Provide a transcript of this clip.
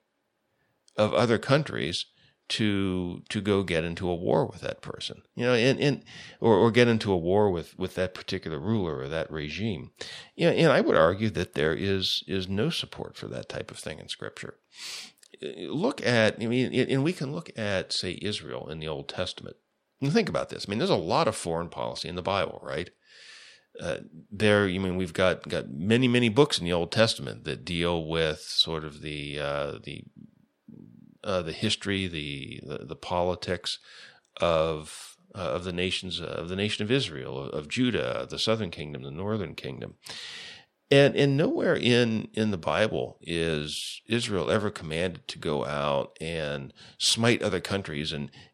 of other countries to to go get into a war with that person, you know, and, and, or, or get into a war with with that particular ruler or that regime. You know, and I would argue that there is is no support for that type of thing in scripture. Look at, I mean, and we can look at, say, Israel in the Old Testament. Think about this. I mean, there's a lot of foreign policy in the Bible, right? Uh, there, you I mean we've got got many, many books in the Old Testament that deal with sort of the uh, the uh, the history, the the, the politics of uh, of the nations of the nation of Israel, of Judah, the Southern Kingdom, the Northern Kingdom. And, and nowhere in, in the Bible is Israel ever commanded to go out and smite other countries and,